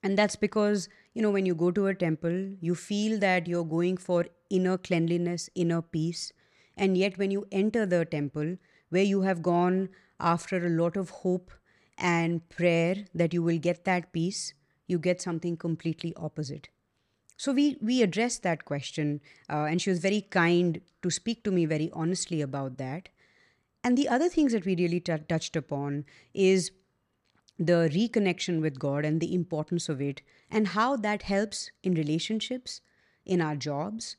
and that's because you know when you go to a temple you feel that you're going for inner cleanliness inner peace and yet when you enter the temple where you have gone after a lot of hope and prayer that you will get that peace you get something completely opposite. So, we we addressed that question, uh, and she was very kind to speak to me very honestly about that. And the other things that we really t- touched upon is the reconnection with God and the importance of it, and how that helps in relationships, in our jobs,